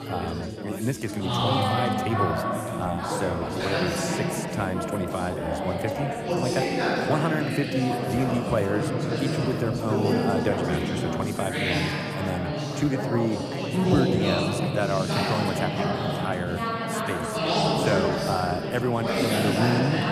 um, in this case going to be 25 tables uh, so whatever 6 times 25 is 150 something like that 150 d&d players each with their own uh, dungeon master so 25 dms and then two to three uber dms that are controlling what's happening in the entire Space. So, uh, everyone in the room.